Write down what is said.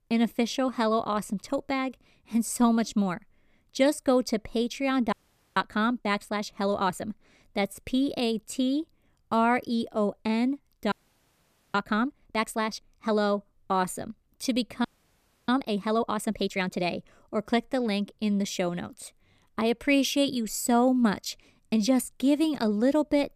an official Hello Awesome tote bag, and so much more. Just go to patreon.com backslash helloawesome. That's p-a-t-r-e-o-n dot com backslash helloawesome to become a Hello Awesome Patreon today or click the link in the show notes. I appreciate you so much and just giving a little bit